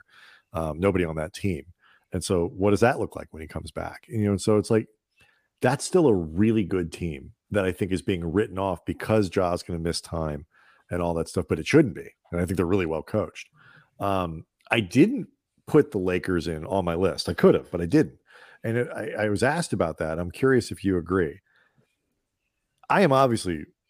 Um, nobody on that team. And so, what does that look like when he comes back? And, you know, and so it's like that's still a really good team that I think is being written off because Jaw's gonna miss time and all that stuff, but it shouldn't be. And I think they're really well coached. Um, I didn't put the Lakers in on my list. I could have, but I didn't. And it, I, I was asked about that. I'm curious if you agree. I am obviously,